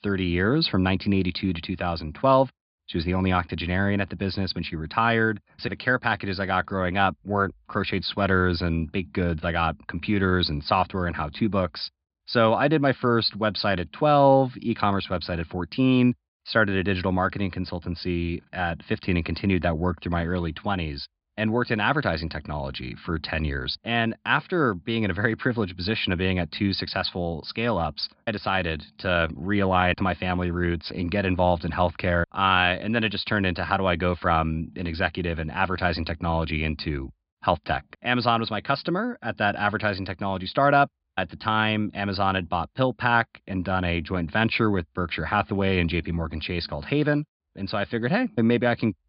30 years from 1982 to 2012. She was the only octogenarian at the business when she retired. So, the care packages I got growing up weren't crocheted sweaters and baked goods. I got computers and software and how to books. So, I did my first website at 12, e commerce website at 14, started a digital marketing consultancy at 15, and continued that work through my early 20s and worked in advertising technology for 10 years and after being in a very privileged position of being at two successful scale-ups i decided to realign to my family roots and get involved in healthcare uh, and then it just turned into how do i go from an executive in advertising technology into health tech amazon was my customer at that advertising technology startup at the time amazon had bought pillpack and done a joint venture with berkshire hathaway and jp morgan chase called haven and so I figured, hey, maybe I can